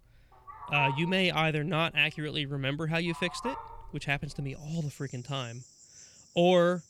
uh, you may either not accurately remember how you fixed it, which happens to me all the freaking time, or